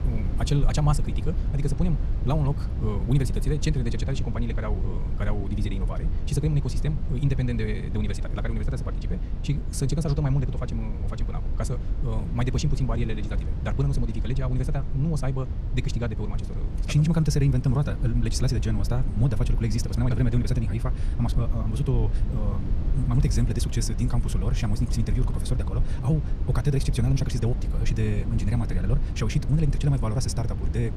acel, acea masă critică, adică să punem la un loc Universitățile, centrele de cercetare și companiile care au, care au divizie de inovare, și să creăm un ecosistem independent de, de universitate, la care universitatea să participe și să încercăm să ajutăm mai mult decât o facem, o facem până acum, ca să mai depășim puțin barierele legislative. Dar până nu se modifică legea, universitatea nu o să aibă. De câștigat de pe urma acestor. Start-up. Și nici măcar nu te să reinventăm roata. Legislație de genul ăsta, mod de a face lucrurile există. Vă spuneam mai da. devreme de Universitatea din Haifa, am, am văzut o mai multe exemple de succes din campusul lor și am auzit inclusiv interviuri cu profesori de acolo. Au o catedră excepțională, nu știu că știți, de optică și de ingineria materialelor și au ieșit unele dintre cele mai valoroase startup-uri de